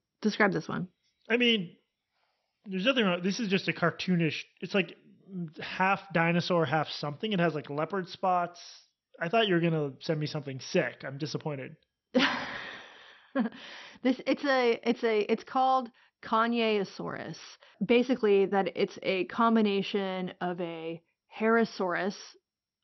describe this one i mean there's nothing wrong this is just a cartoonish it's like half dinosaur half something it has like leopard spots I thought you were going to send me something sick. I'm disappointed. this it's a it's a it's called Kanyeosaurus. Basically that it's a combination of a Herosaurus.